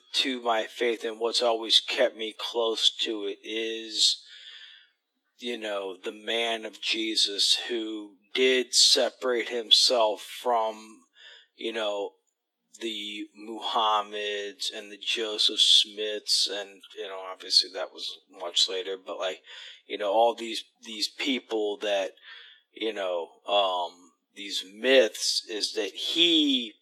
to my faith. And what's always kept me close to it is, you know, the man of Jesus who did separate himself from, you know, the Muhammads and the Joseph Smiths. And, you know, obviously that was much later, but like, you know, all these, these people that, you know, um, these myths is that he